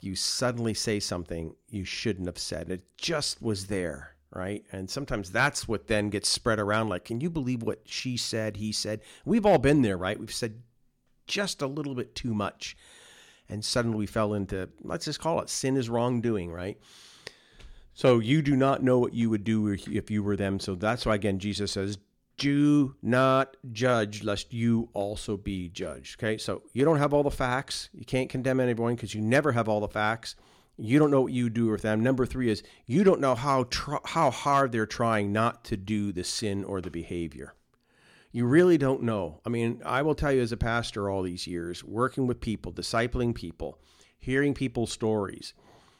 you suddenly say something you shouldn't have said. It just was there, right? And sometimes that's what then gets spread around. Like, can you believe what she said? He said. We've all been there, right? We've said just a little bit too much. And suddenly we fell into, let's just call it, sin is wrongdoing, right? So you do not know what you would do if you were them. So that's why again Jesus says, "Do not judge, lest you also be judged." Okay. So you don't have all the facts. You can't condemn anyone because you never have all the facts. You don't know what you do with them. Number three is you don't know how tr- how hard they're trying not to do the sin or the behavior. You really don't know. I mean, I will tell you as a pastor all these years working with people, discipling people, hearing people's stories,